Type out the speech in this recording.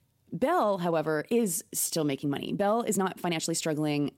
Bell, however, is still making money. Bell is not financially struggling